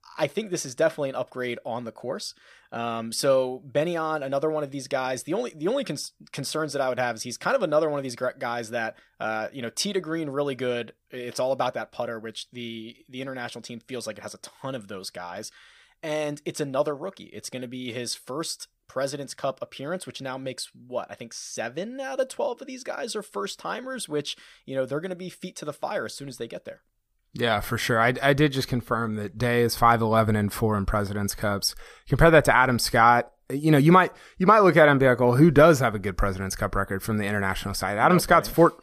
I think this is definitely an upgrade on the course. Um, so Benny another one of these guys, the only, the only cons- concerns that I would have is he's kind of another one of these guys that, uh, you know, tea to green, really good. It's all about that putter, which the, the international team feels like it has a ton of those guys. And it's another rookie. It's going to be his first president's cup appearance, which now makes what I think seven out of 12 of these guys are first timers, which, you know, they're going to be feet to the fire as soon as they get there. Yeah, for sure. I, I did just confirm that Day is 5'11 and 4 in President's Cups. Compare that to Adam Scott. You know, you might, you might look at him and who does have a good President's Cup record from the international side? Adam okay. Scott's four,